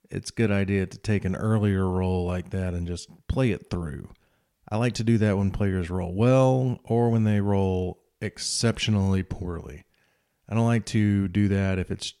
it's a good idea to take an earlier roll like that and just play it through i like to do that when players roll well or when they roll exceptionally poorly i don't like to do that if it's